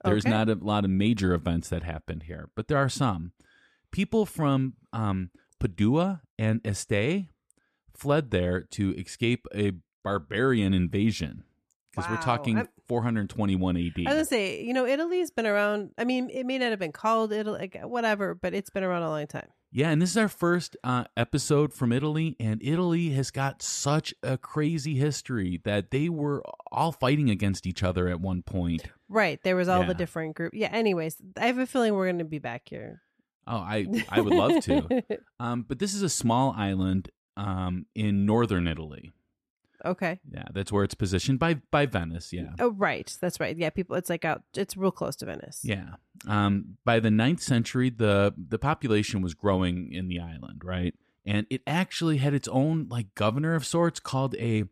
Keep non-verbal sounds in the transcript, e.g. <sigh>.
There's okay. not a lot of major events that happened here, but there are some. People from um, Padua and Este fled there to escape a barbarian invasion. Because wow. we're talking I'm, 421 AD. I was going say, you know, Italy's been around. I mean, it may not have been called Italy, like, whatever, but it's been around a long time. Yeah, and this is our first uh, episode from Italy, and Italy has got such a crazy history that they were all fighting against each other at one point. Right? There was all yeah. the different groups. Yeah. Anyways, I have a feeling we're going to be back here. Oh, I I would love to. <laughs> um, but this is a small island, um, in northern Italy. Okay. Yeah, that's where it's positioned by by Venice. Yeah. Oh, right. That's right. Yeah, people. It's like out. It's real close to Venice. Yeah. Um. By the ninth century, the the population was growing in the island, right? And it actually had its own like governor of sorts called a